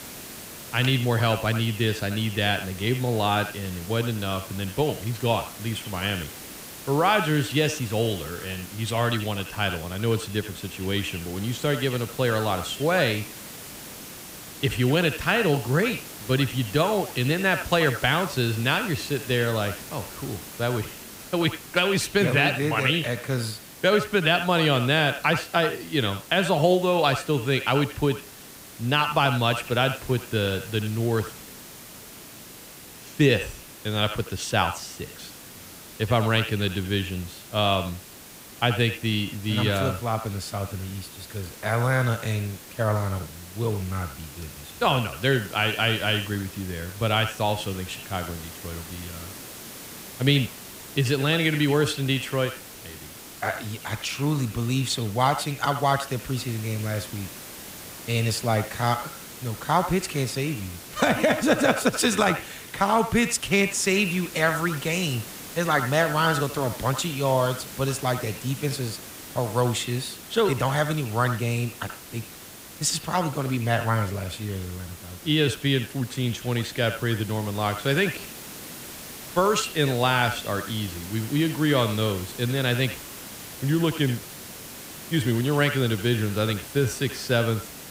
I need more help. I need this. I need that. And they gave him a lot, and it wasn't enough. And then, boom, he's gone. Leaves for Miami. For Rodgers, yes, he's older, and he's already won a title. And I know it's a different situation. But when you start giving a player a lot of sway, if you win a title, great. But if you don't, and then that player bounces, now you're sitting there like, oh, cool, glad we. We, glad we yeah, that we spend that money because that we spend that money on that. I, I, you know, as a whole, though, I still think I would put not by much, but I'd put the the north fifth, and then I put the south sixth. Okay. If I am ranking the divisions, um, I think the the flip flopping the south and the east is because Atlanta and Carolina will not be good this year. No, no, there I, I I agree with you there, but I also think Chicago and Detroit will be. Uh, I mean. Is Atlanta going to be worse than Detroit? Maybe. I, I truly believe so. Watching, I watched their preseason game last week, and it's like, Kyle, you know, Kyle Pitts can't save you. it's just like Kyle Pitts can't save you every game. It's like Matt Ryan's going to throw a bunch of yards, but it's like that defense is ferocious. So, they don't have any run game. I think this is probably going to be Matt Ryan's last year as Atlanta Falcons. ESPN fourteen twenty. Scott Praed, the Norman Locks. So I think first and last are easy we, we agree on those and then i think f- when you're looking excuse me when you're ranking the divisions i think fifth sixth seventh